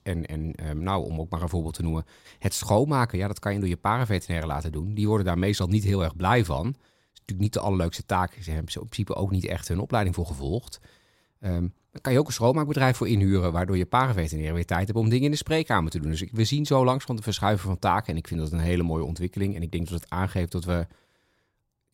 En, en nou om ook maar een voorbeeld te noemen: het schoonmaken, ja, dat kan je door je paraveterinair laten doen. Die worden daar meestal niet heel erg blij van. Natuurlijk niet de allerleukste taak. Ze hebben ze in principe ook niet echt hun opleiding voor gevolgd. Um, dan kan je ook een schoonmaakbedrijf voor inhuren, waardoor je paarige weer tijd hebben om dingen in de spreekkamer te doen. Dus we zien zo langs van de verschuiving van taken. En ik vind dat een hele mooie ontwikkeling. En ik denk dat het aangeeft dat we.